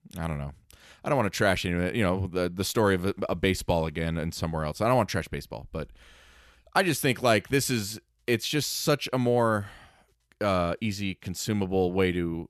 I don't know. I don't want to trash it, you know the the story of a, a baseball again and somewhere else. I don't want to trash baseball, but I just think like this is it's just such a more uh, easy consumable way to